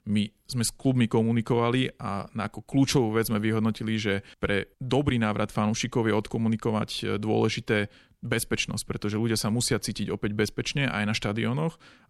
My sme s klubmi komunikovali a na ako kľúčovú vec sme vyhodnotili, že pre dobrý návrat fanúšikov je odkomunikovať dôležité bezpečnosť, pretože ľudia sa musia cítiť opäť bezpečne aj na štádioch.